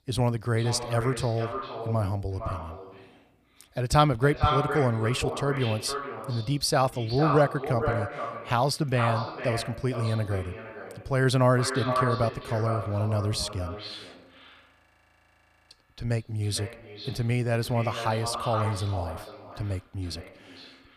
is one of the greatest ever told, in my humble opinion. At a time of great political and racial turbulence, in the Deep South, a little record company housed a band that was completely integrated. The players and artists didn't care about the color of one another's skin. to make music. And to me, that is one of the highest callings in life to make music.